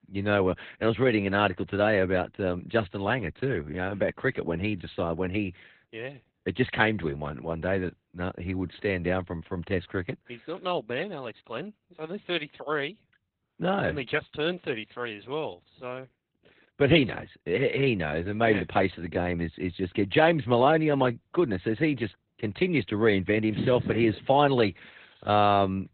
you know, uh, and I was reading an article today about um, Justin Langer too. You know about cricket when he decided when he yeah it just came to him one, one day that no, he would stand down from, from Test cricket. He's not an old man, Alex Glenn. He's only thirty three. No, He's only just turned thirty three as well. So, but He's, he knows. He knows, and maybe yeah. the pace of the game is, is just good. James Maloney. Oh my goodness, as he just continues to reinvent himself? but he is finally. Um,